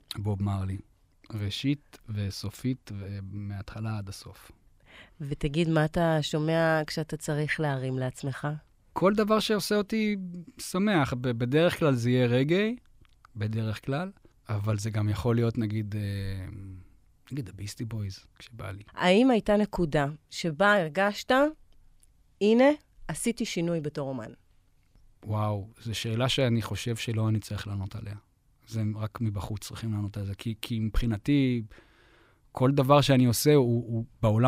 בוב מרלי. ראשית וסופית ומההתחלה עד הסוף. ותגיד, מה אתה שומע כשאתה צריך להרים לעצמך? כל דבר שעושה אותי שמח. בדרך כלל זה יהיה רגעי, בדרך כלל, אבל זה גם יכול להיות, נגיד, נגיד הביסטי בויז, כשבא לי. האם הייתה נקודה שבה הרגשת, הנה, עשיתי שינוי בתור אומן. וואו, זו שאלה שאני חושב שלא אני צריך לענות עליה. זה רק מבחוץ צריכים לענות על זה, כי, כי מבחינתי, כל דבר שאני עושה, הוא, הוא,